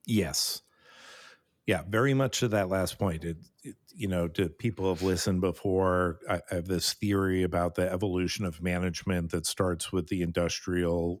Yes. Yeah, very much to that last point. It, it, you know, to people have listened before. I, I have this theory about the evolution of management that starts with the industrial